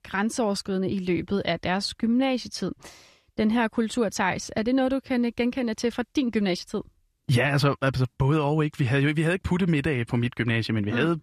grænseoverskridende i løbet af deres gymnasietid. Den her kultur, Thais, er det noget, du kan genkende til fra din gymnasietid? Ja, altså, altså både og ikke. Vi havde, jo, vi havde ikke putte middag på mit gymnasium, men vi havde